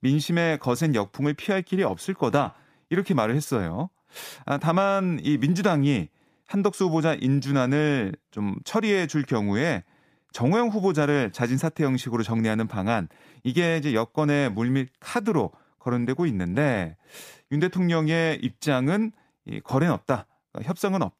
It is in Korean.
민심의 거센 역풍을 피할 길이 없을 거다 이렇게 말을 했어요. 아 다만 이 민주당이 한덕수 후보자 인준안을 좀 처리해 줄 경우에 정호영 후보자를 자진 사퇴 형식으로 정리하는 방안 이게 이제 여권의 물밑 카드로 거론되고 있는데 윤 대통령의 입장은 거래는 없다. 협상은